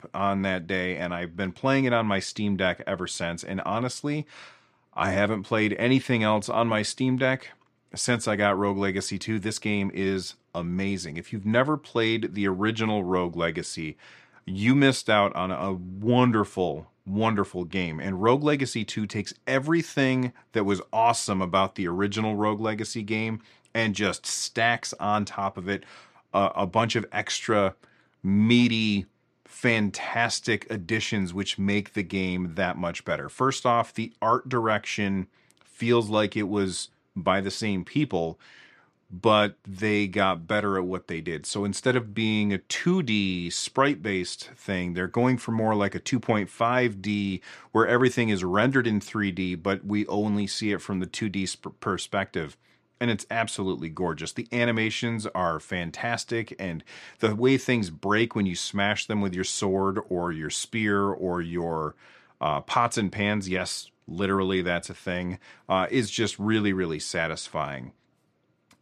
on that day and I've been playing it on my Steam Deck ever since and honestly I haven't played anything else on my Steam Deck since I got Rogue Legacy 2 this game is amazing if you've never played the original Rogue Legacy you missed out on a wonderful wonderful game and Rogue Legacy 2 takes everything that was awesome about the original Rogue Legacy game and just stacks on top of it a bunch of extra meaty, fantastic additions which make the game that much better. First off, the art direction feels like it was by the same people, but they got better at what they did. So instead of being a 2D sprite based thing, they're going for more like a 2.5D where everything is rendered in 3D, but we only see it from the 2D sp- perspective and it's absolutely gorgeous the animations are fantastic and the way things break when you smash them with your sword or your spear or your uh, pots and pans yes literally that's a thing uh, is just really really satisfying